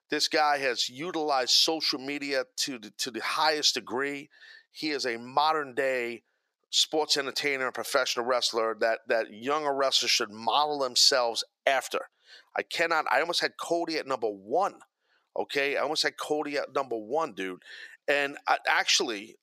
This guy has utilized social media to the, to the highest degree. He is a modern day sports entertainer and professional wrestler that that younger wrestlers should model themselves after. I cannot I almost had Cody at number 1. Okay? I almost had Cody at number 1, dude. And I, actually